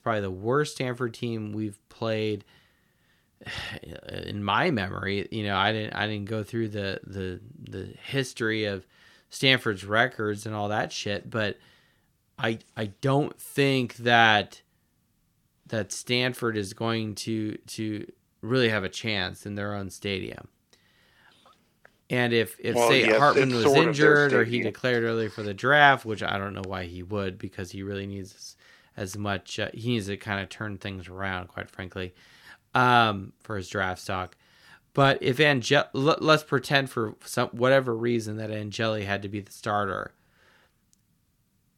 probably the worst Stanford team we've played in my memory you know I didn't I didn't go through the the the history of Stanford's records and all that shit but I I don't think that. That Stanford is going to to really have a chance in their own stadium, and if if well, say yes, Hartman was injured or he declared early for the draft, which I don't know why he would, because he really needs as much uh, he needs to kind of turn things around, quite frankly, um, for his draft stock. But if Angel, let's pretend for some whatever reason that Angeli had to be the starter, uh,